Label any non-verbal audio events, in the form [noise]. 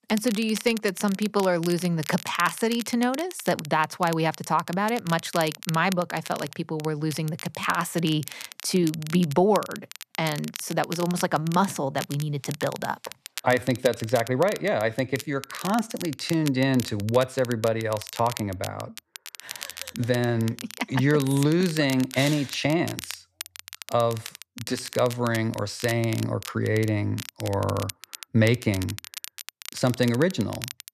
And so, do you think that some people are losing the capacity to notice that that's why we have to talk about it? Much like my book, I felt like people were losing the capacity to be bored. And so, that was almost like a muscle that we needed to build up i think that's exactly right yeah i think if you're constantly tuned in to what's everybody else talking about then [laughs] yes. you're losing any chance of discovering or saying or creating or making something original